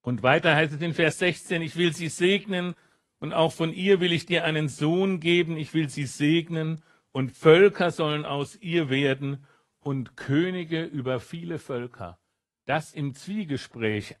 Und weiter heißt es in Vers 16, ich will sie segnen, und auch von ihr will ich dir einen Sohn geben, ich will sie segnen, und Völker sollen aus ihr werden und Könige über viele Völker. Das im Zwiegespräch